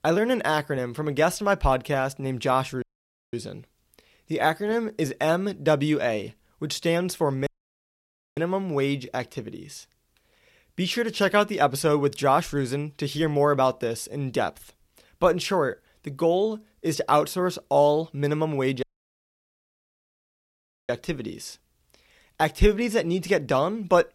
I learned an acronym from a guest on my podcast named Josh Rusen. The acronym is MWA, which stands for minimum wage activities. Be sure to check out the episode with Josh Rusen to hear more about this in depth. But in short, the goal is to outsource all minimum wage activities. Activities that need to get done but